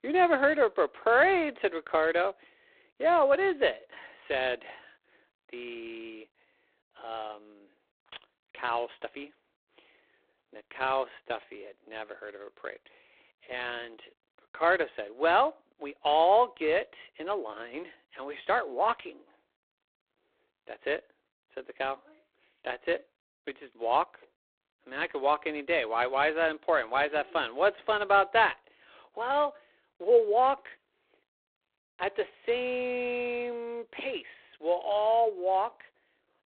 You never heard of a parade, said Ricardo. Yeah, what is it? said the um, cow stuffy. The cow stuffy had never heard of a parade. And Ricardo said, well, we all get in a line and we start walking. That's it, said the cow. That's it we just walk? I mean, I could walk any day. Why why is that important? Why is that fun? What's fun about that? Well, we'll walk at the same pace. We'll all walk